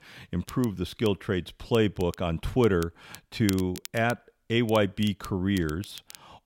improve the skilled trades playbook on Twitter to at AYBCareers